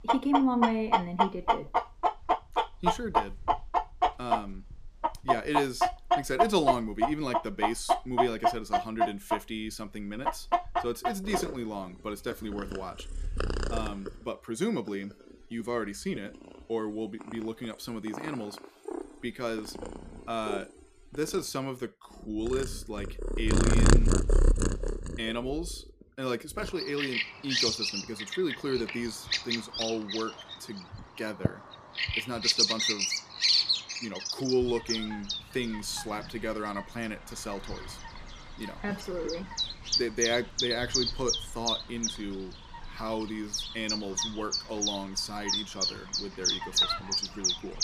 He came a long way and then he did good. He sure did. Um, yeah, it is. Like I said, it's a long movie, even like the base movie, like I said, it's 150 something minutes. So it's, it's decently long, but it's definitely worth a watch. Um, but presumably you've already seen it or we'll be, be looking up some of these animals because uh this is some of the coolest like alien animals and like, especially alien ecosystem, because it's really clear that these things all work together. It's not just a bunch of, you know cool looking things slapped together on a planet to sell toys you know absolutely they, they they actually put thought into how these animals work alongside each other with their ecosystem, which is really cool.